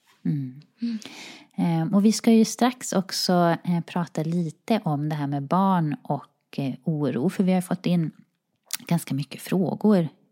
Mm. Och vi ska ju strax också prata lite om det här med barn och oro. För vi har fått in ganska mycket frågor